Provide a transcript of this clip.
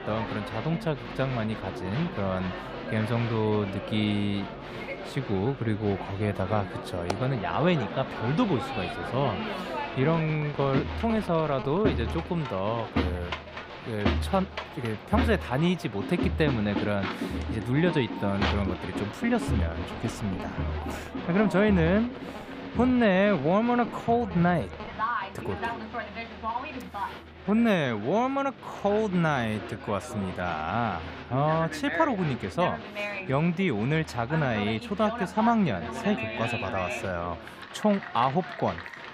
그런 자동차 극장 많이 가진 그런 감성도 느끼 시고 그리고 거기에다가 그렇죠. 이거는 야외니까 별도 볼 수가 있어서 이런 걸 통해서라도 이제 조금 더그그 그그 평소에 다니지 못했기 때문에 그런 이제 눌려져 있던 그런 것들이 좀 풀렸으면 좋겠습니다. 자, 그럼 저희는 혼내 워머 온어 콜드 나이 듣고 올게요. 오늘 warm 나 n a c 듣고 왔습니다. 어, 785군님께서 영디 오늘 작은 아이 초등학교 3학년 새 교과서 받아왔어요. 총 9권